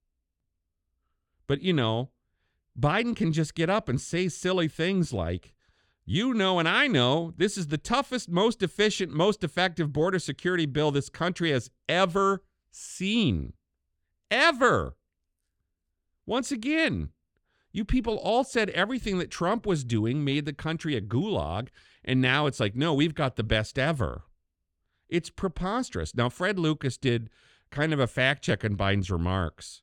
But you know, Biden can just get up and say silly things like you know, and I know this is the toughest, most efficient, most effective border security bill this country has ever seen. Ever. Once again, you people all said everything that Trump was doing made the country a gulag. And now it's like, no, we've got the best ever. It's preposterous. Now, Fred Lucas did kind of a fact check on Biden's remarks